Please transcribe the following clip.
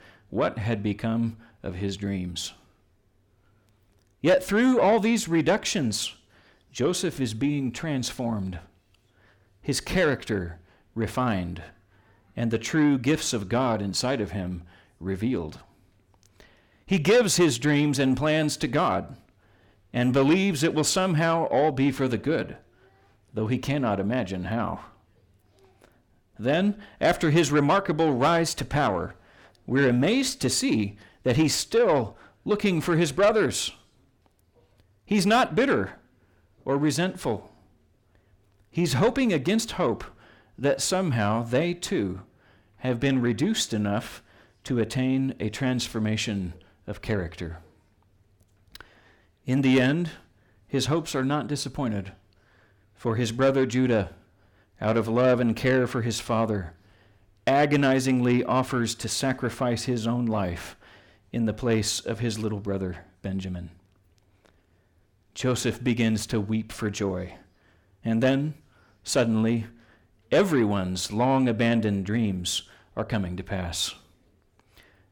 what had become of his dreams. Yet, through all these reductions, Joseph is being transformed, his character refined, and the true gifts of God inside of him revealed. He gives his dreams and plans to God and believes it will somehow all be for the good, though he cannot imagine how. Then, after his remarkable rise to power, we're amazed to see that he's still looking for his brothers. He's not bitter. Or resentful. He's hoping against hope that somehow they too have been reduced enough to attain a transformation of character. In the end, his hopes are not disappointed, for his brother Judah, out of love and care for his father, agonizingly offers to sacrifice his own life in the place of his little brother Benjamin. Joseph begins to weep for joy. And then, suddenly, everyone's long abandoned dreams are coming to pass.